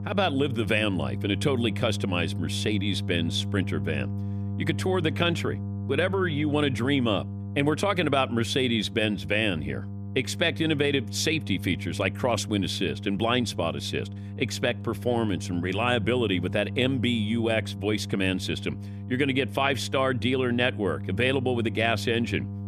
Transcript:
How about live the van life in a totally customized Mercedes Benz Sprinter van? You could tour the country, whatever you want to dream up. And we're talking about Mercedes Benz van here. Expect innovative safety features like crosswind assist and blind spot assist. Expect performance and reliability with that MBUX voice command system. You're going to get five star dealer network available with a gas engine.